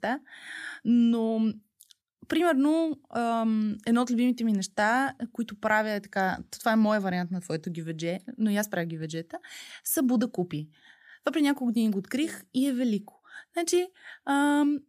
Но, примерно, ам, едно от любимите ми неща, които правя така, това е моя вариант на твоето гиведже, но и аз правя гиведжета, са буда купи. Това при няколко години го открих и е велико. Значи, ам,